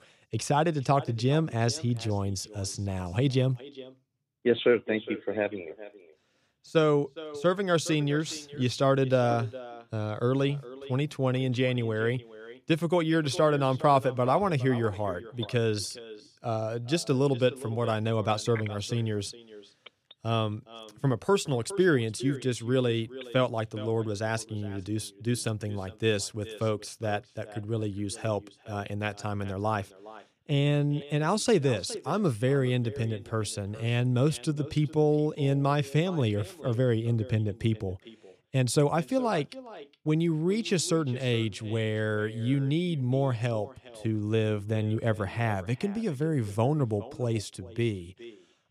excited to talk to Jim as he joins us now. Hey Jim, yes sir, thank you for having me. So serving our seniors, you started uh, uh, early 2020 in January. Difficult year to start a nonprofit, but I want to hear your heart because uh, just a little bit from what I know about serving our seniors. Um. From a personal experience, you've just really felt like the Lord was asking you to do do something like this with folks that, that could really use help uh, in that time in their life, and and I'll say this: I'm a very independent person, and most of the people in my family are are very independent people, and so I feel like when you reach a certain age where you need more help to live than you ever have, it can be a very vulnerable place to be,